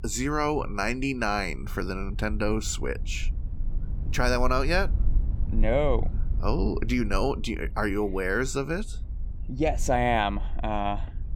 for the nintendo switch you try that one out yet no Oh, do you know? Do you, are you aware of it? Yes, I am. Uh,